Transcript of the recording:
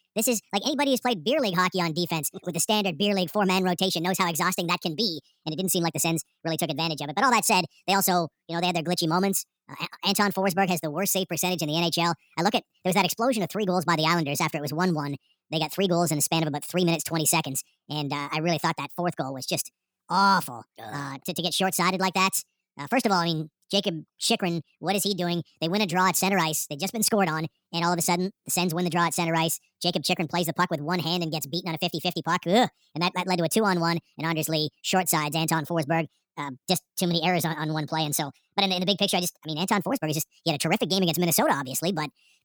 This is like anybody who's played beer league hockey on defense with the standard beer league four man rotation knows how exhausting that can be. And it didn't seem like the Sens really took advantage of it. But all that said, they also, you know, they had their glitchy moments. Uh, Anton Forsberg has the worst save percentage in the NHL. I look at there was that explosion of three goals by the Islanders after it was 1 1. They got three goals in a span of about three minutes, 20 seconds and uh, i really thought that fourth goal was just awful uh, to, to get short-sighted like that uh, first of all i mean jacob chikrin what is he doing they win a draw at center ice they would just been scored on and all of a sudden the sens win the draw at center ice jacob chikrin plays the puck with one hand and gets beaten on a 50-50 puck Ugh. and that, that led to a two-on-one and anders lee short sides anton forsberg uh, just too many errors on, on one play. And so, but in the in the big picture, I just I mean, Anton Forsberg is just he had a terrific game against Minnesota, obviously, but